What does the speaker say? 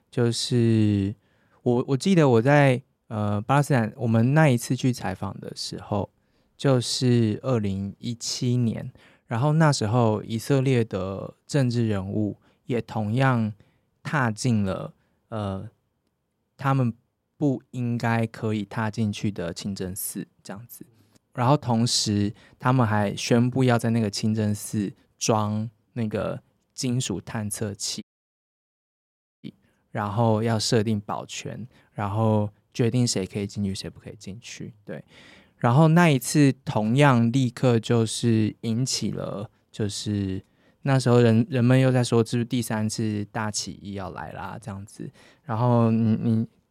就是我我记得我在呃巴勒斯坦，我们那一次去采访的时候，就是二零一七年，然后那时候以色列的政治人物也同样踏进了呃他们不应该可以踏进去的清真寺这样子，然后同时他们还宣布要在那个清真寺装。那个金属探测器，然后要设定保全，然后决定谁可以进去，谁不可以进去。对，然后那一次同样立刻就是引起了，就是那时候人人们又在说，是是第三次大起义要来啦、啊？这样子，然后你你